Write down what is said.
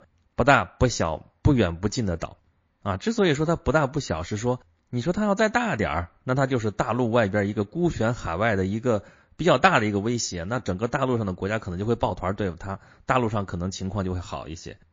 不大不小。不远不近的岛，啊，之所以说它不大不小，是说，你说它要再大点儿，那它就是大陆外边一个孤悬海外的一个比较大的一个威胁，那整个大陆上的国家可能就会抱团对付它，大陆上可能情况就会好一些